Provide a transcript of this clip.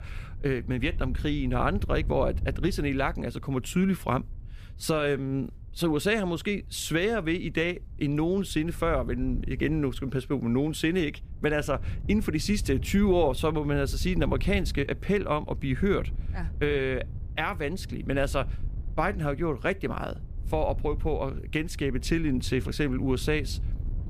øh, med Vietnamkrigen og andre, ikke, hvor at, at ridserne i lakken altså kommer tydeligt frem. Så, øhm, så USA har måske sværere ved i dag end nogensinde før, men igen, nu skal man passe på med nogensinde ikke, men altså inden for de sidste 20 år, så må man altså sige, at den amerikanske appel om at blive hørt, ja. øh, er vanskelig. Men altså, Biden har gjort rigtig meget for at prøve på at genskabe tilliden til for til USA's